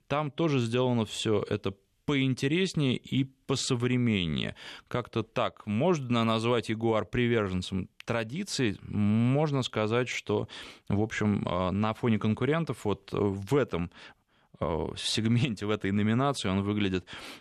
там тоже сделано все это поинтереснее и посовременнее. Как-то так можно назвать Игуар приверженцем традиций. Можно сказать, что, в общем, на фоне конкурентов вот в этом в сегменте, в этой номинации, он выглядит,